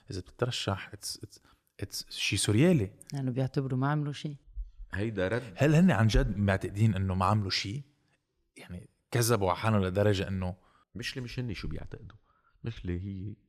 اذا بتترشح اتس شيء سوريالي لانه يعني بيعتبروا ما عملوا شيء هيدا رد هل هن عن جد معتقدين انه ما عملوا شيء؟ يعني كذبوا على لدرجه انه مش لي مش هن شو بيعتقدوا، مش لي هي